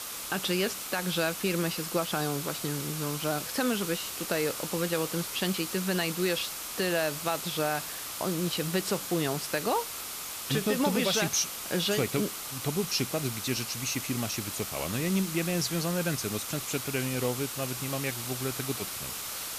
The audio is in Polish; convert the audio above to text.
A czy jest tak, że firmy się zgłaszają, właśnie mówią, że chcemy, żebyś tutaj opowiedział o tym sprzęcie, i ty wynajdujesz tyle wad, że oni się wycofują z tego? To był przykład, gdzie rzeczywiście firma się wycofała. No ja, nie, ja miałem związane ręce, no sprzęt przedpremierowy to nawet nie mam jak w ogóle tego dotknąć.